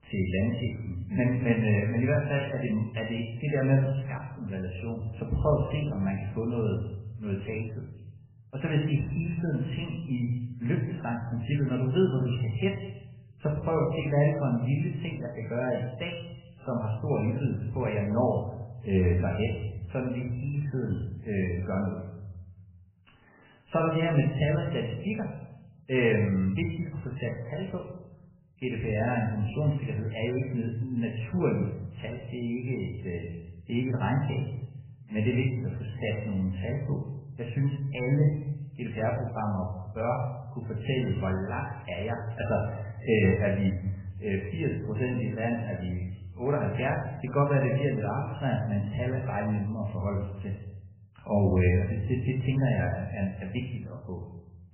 til landchefen. Men, men, øh, men i hvert fald er det, er det det der med at få skabt en relation. Så prøv at se, om man kan få noget, noget taltid. Og så vil jeg sige hele tiden ting i løftestangsprincippet. Når du ved, hvor du skal hen, så prøv at se, hvad er det for en lille ting, jeg kan gøre i dag, som har stor indflydelse på, at jeg når øh, derhen. Sådan vi hele tiden øh, gør noget. Så er der det her med tal og statistikker. Øhm, vigtigt at få sat tal på. GDPR og informationssikkerhed er jo ikke naturligt tal. Det er ikke, et, øh, det er ikke et regnskab. Men det er vigtigt at få sat nogle tal på. Jeg synes, alle GDPR-programmer bør kunne fortælle, hvor langt er jeg. Altså øh, Er vi 80% i land? Er vi 78? Det kan godt være, det bliver lidt arbitrært, men tal er dejligt nemmere at forholde sig til. Og, øh, og det, det, det tænker jeg, er, er, er, er vigtigt at få